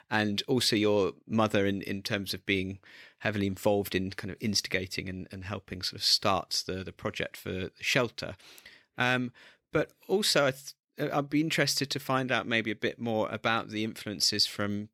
and also your mother in, in terms of being heavily involved in kind of instigating and, and helping sort of start the the project for the shelter. Um, but also, I th- I'd be interested to find out maybe a bit more about the influences from